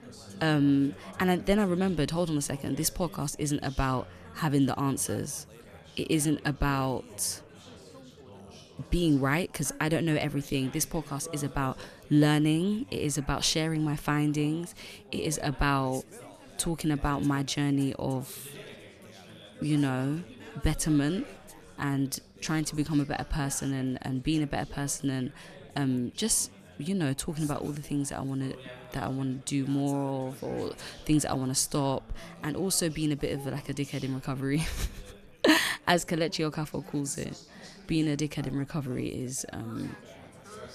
um, and I, then i remembered hold on a second this podcast isn't about having the answers it isn't about being right because I don't know everything. This podcast is about learning. It is about sharing my findings. It is about talking about my journey of, you know, betterment and trying to become a better person and, and being a better person and um just, you know, talking about all the things that I wanna that I want to do more of or things that I want to stop and also being a bit of a, like a dickhead in recovery. As Kalechi Okafo calls it being a dickhead in recovery is um